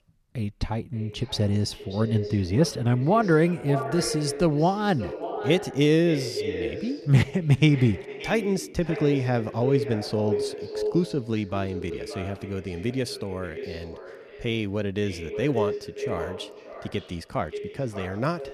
a Titan chipset is for an enthusiast and I'm wondering if this is the one. It is maybe? Maybe. Titans typically have always been sold exclusively by Nvidia. So you have to go to the Nvidia store and pay what it is that they want to charge to get these cards because they are not